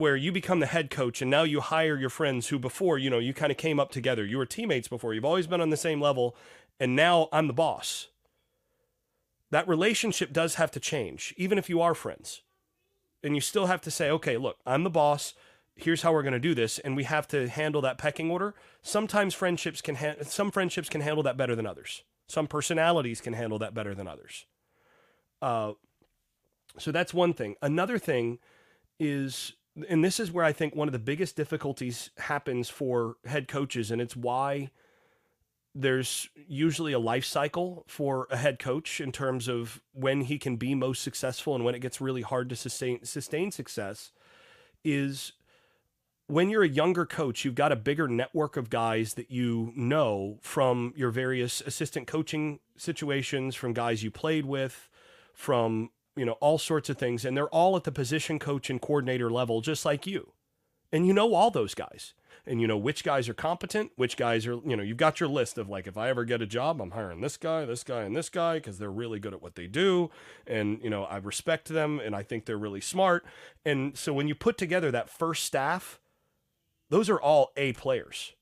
you become the head coach and now you hire your friends who before you know you kind of came up together you were teammates before you've always been on the same level and now I'm the boss that relationship does have to change even if you are friends and you still have to say okay look I'm the boss Here's how we're going to do this, and we have to handle that pecking order. Sometimes friendships can ha- some friendships can handle that better than others. Some personalities can handle that better than others. Uh, so that's one thing. Another thing is, and this is where I think one of the biggest difficulties happens for head coaches, and it's why there's usually a life cycle for a head coach in terms of when he can be most successful and when it gets really hard to sustain sustain success is. When you're a younger coach, you've got a bigger network of guys that you know from your various assistant coaching situations, from guys you played with, from, you know, all sorts of things and they're all at the position coach and coordinator level just like you. And you know all those guys. And you know which guys are competent, which guys are, you know, you've got your list of like if I ever get a job, I'm hiring this guy, this guy and this guy cuz they're really good at what they do and, you know, I respect them and I think they're really smart. And so when you put together that first staff, those are all A players